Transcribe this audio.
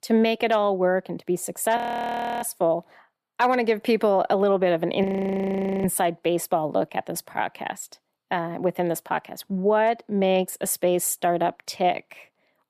to make it all work and to be successful i want to give people a little bit of an inside baseball look at this podcast uh, within this podcast what makes a space startup tick